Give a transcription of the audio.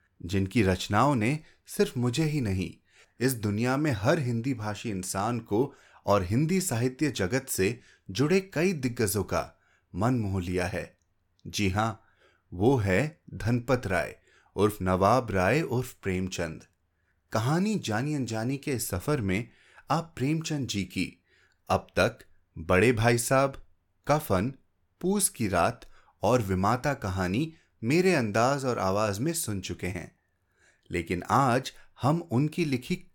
जिनकी रचनाओं ने सिर्फ मुझे ही नहीं इस दुनिया में हर हिंदी भाषी इंसान को और हिंदी साहित्य जगत से जुड़े कई दिग्गजों का मन मोह लिया है जी हां वो है धनपत राय उर्फ नवाब राय उर्फ प्रेमचंद कहानी जानी अनजानी के सफर में आप प्रेमचंद जी की अब तक बड़े भाई साहब कफन पूज की रात और विमाता कहानी मेरे अंदाज और आवाज में सुन चुके हैं लेकिन आज हम उनकी लिखी